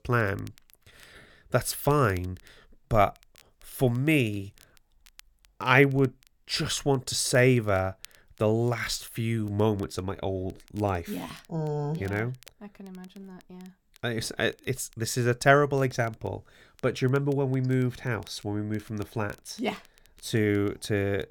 plan. That's fine, but for me, I would just want to savor the last few moments of my old life. Yeah, yeah you know, I can imagine that. Yeah, it's, it's this is a terrible example, but do you remember when we moved house? When we moved from the flat? Yeah to to